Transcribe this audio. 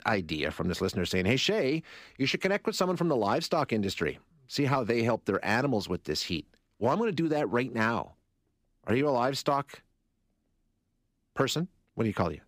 idea from this listener saying, Hey, Shay, you should connect with someone from the livestock industry. See how they help their animals with this heat. Well, I'm going to do that right now. Are you a livestock person? What do you call you?